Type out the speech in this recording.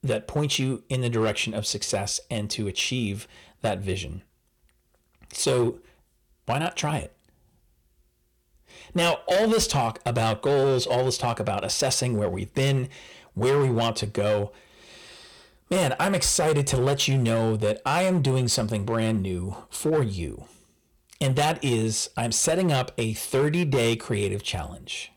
that point you in the direction of success and to achieve that vision. So, why not try it? Now, all this talk about goals, all this talk about assessing where we've been, where we want to go, man, I'm excited to let you know that I am doing something brand new for you. And that is, I'm setting up a 30 day creative challenge.